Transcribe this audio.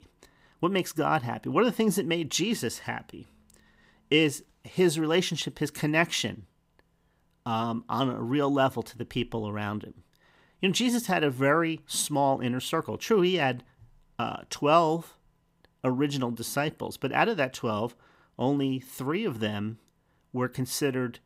what makes God happy one are the things that made Jesus happy is his relationship his connection um, on a real level to the people around him you know Jesus had a very small inner circle true he had uh, 12 original disciples but out of that 12 only three of them were considered